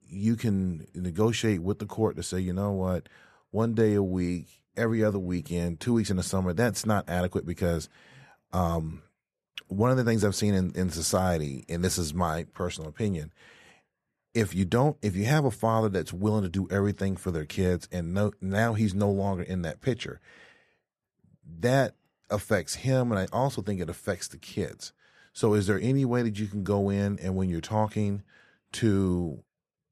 you can negotiate with the court to say, you know what, one day a week, every other weekend, two weeks in the summer, that's not adequate because, um, one of the things I've seen in, in society, and this is my personal opinion, if you don't, if you have a father that's willing to do everything for their kids and no, now he's no longer in that picture, that affects him. And I also think it affects the kids. So, is there any way that you can go in and when you're talking to